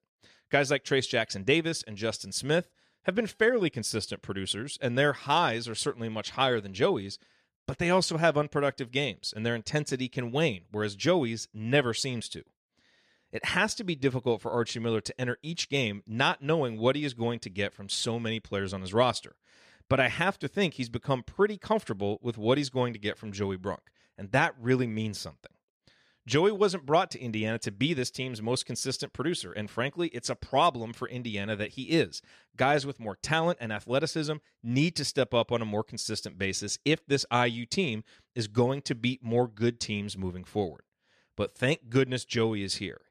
Guys like Trace Jackson Davis and Justin Smith have been fairly consistent producers, and their highs are certainly much higher than Joey's. But they also have unproductive games, and their intensity can wane, whereas Joey's never seems to. It has to be difficult for Archie Miller to enter each game not knowing what he is going to get from so many players on his roster. But I have to think he's become pretty comfortable with what he's going to get from Joey Brunk, and that really means something. Joey wasn't brought to Indiana to be this team's most consistent producer, and frankly, it's a problem for Indiana that he is. Guys with more talent and athleticism need to step up on a more consistent basis if this IU team is going to beat more good teams moving forward. But thank goodness Joey is here.